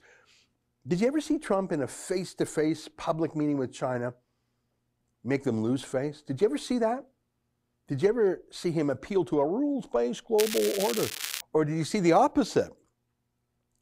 Did you ever see Trump in a face to face public meeting with China make them lose face? Did you ever see that? Did you ever see him appeal to a rules based global order? Or did you see the opposite?